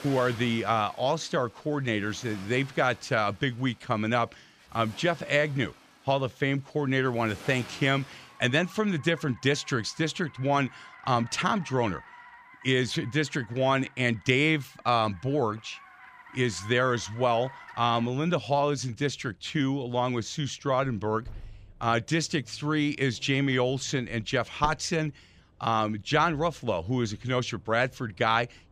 who are the uh, all star coordinators, they've got a big week coming up. Um, Jeff Agnew. Hall of Fame coordinator, want to thank him. And then from the different districts, District 1, um, Tom Droner is District 1, and Dave um, Borge is there as well. Um, Melinda Hall is in District 2, along with Sue Stradenberg. Uh, District 3 is Jamie Olson and Jeff Hodson. Um, John Ruffalo, who is a Kenosha Bradford guy,